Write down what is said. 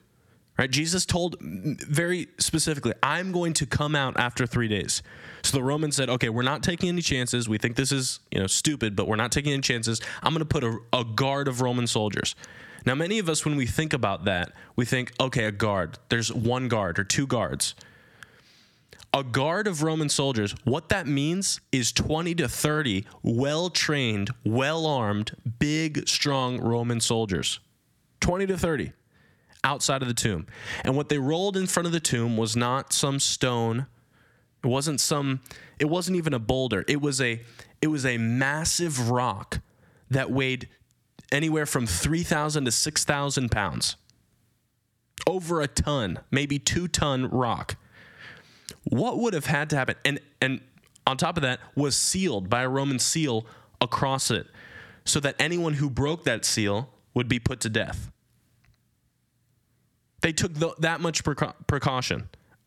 right jesus told very specifically i'm going to come out after three days so the Romans said, "Okay, we're not taking any chances. We think this is, you know, stupid, but we're not taking any chances. I'm going to put a, a guard of Roman soldiers." Now, many of us when we think about that, we think, "Okay, a guard. There's one guard or two guards." A guard of Roman soldiers, what that means is 20 to 30 well-trained, well-armed, big, strong Roman soldiers. 20 to 30 outside of the tomb. And what they rolled in front of the tomb was not some stone wasn't some it wasn't even a boulder it was a it was a massive rock that weighed anywhere from 3000 to 6000 pounds over a ton maybe 2-ton rock what would have had to happen and and on top of that was sealed by a roman seal across it so that anyone who broke that seal would be put to death they took th- that much preca- precaution